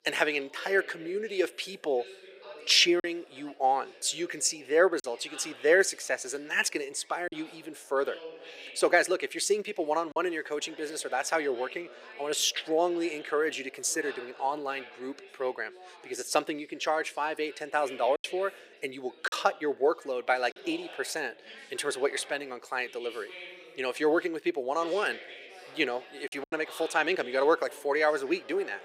and having an entire community of people cheering you on. So you can see their results, you can see their successes, and that's going to inspire you even further. So, guys, look, if you're seeing people one-on-one in your coaching business or that's how you're working, I want to strongly encourage you to consider doing an online group program because it's something you can charge five, eight, ten thousand dollars for and you will cut your workload by like 80% in terms of what you're spending on client delivery. You know, if you're working with people one on one, you know, if you want to make a full time income, you got to work like 40 hours a week doing